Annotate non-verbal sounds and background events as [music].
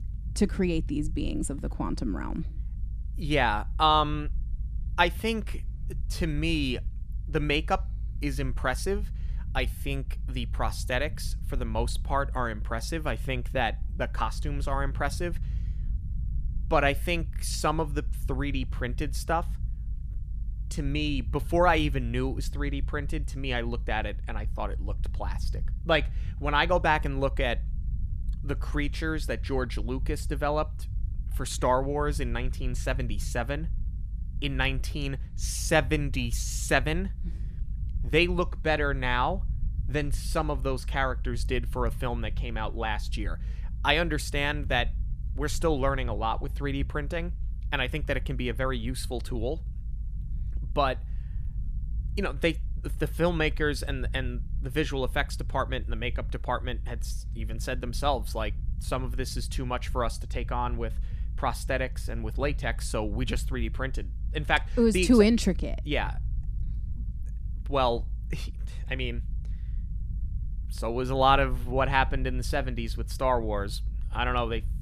to create these beings of the quantum realm. Yeah. Um, I think to me, the makeup is impressive. I think the prosthetics, for the most part, are impressive. I think that the costumes are impressive. But I think some of the 3D printed stuff, to me, before I even knew it was 3D printed, to me, I looked at it and I thought it looked plastic. Like, when I go back and look at the creatures that George Lucas developed for Star Wars in 1977, in 1977. [laughs] they look better now than some of those characters did for a film that came out last year. I understand that we're still learning a lot with 3D printing and I think that it can be a very useful tool. But you know, they the filmmakers and and the visual effects department and the makeup department had even said themselves like some of this is too much for us to take on with prosthetics and with latex, so we just 3D printed. In fact, it was the, too intricate. Yeah. Well, I mean so was a lot of what happened in the 70s with Star Wars. I don't know, they